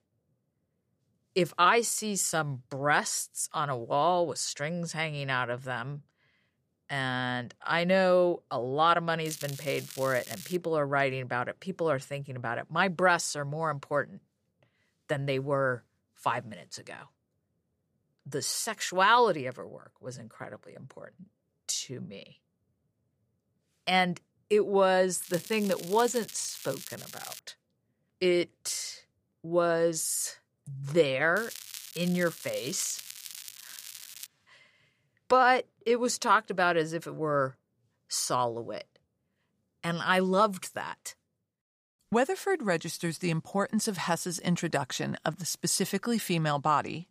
If I see some breasts on a wall with strings hanging out of them, and I know a lot of money has been paid for it, and people are writing about it, people are thinking about it, my breasts are more important than they were five minutes ago. The sexuality of her work was incredibly important. To me. And it was the thing that wasn't spoken about. It was there in your face, but it was talked about as if it were Solowit. And I loved that. Weatherford registers the importance of Hesse's introduction of the specifically female body,